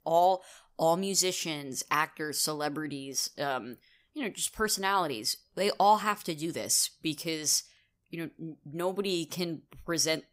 all, all musicians, actors, celebrities, um, you know just personalities they all have to do this because you know nobody can present